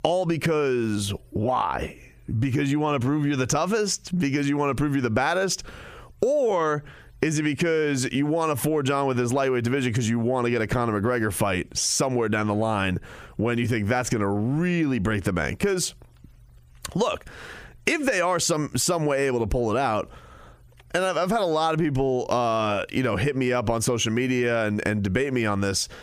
all because why? Because you want to prove you're the toughest? Because you want to prove you're the baddest? Or is it because you want to forge on with his lightweight division because you want to get a Conor McGregor fight somewhere down the line when you think that's going to really break the bank? Because, look, if they are some, some way able to pull it out, and I've, I've had a lot of people uh, you know hit me up on social media and, and debate me on this,